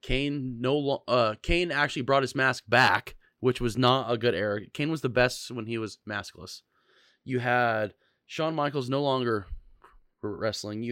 Kane no uh, Kane actually brought his mask back, which was not a good era. Kane was the best when he was maskless. You had Shawn Michaels no longer wrestling.